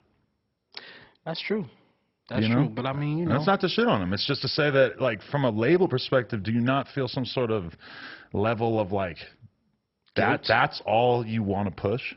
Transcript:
true. That's you true, know? but I mean, you know. And that's not to shit on them. It's just to say that, like, from a label perspective, do you not feel some sort of level of, like, that? Guilt? that's all you want to push?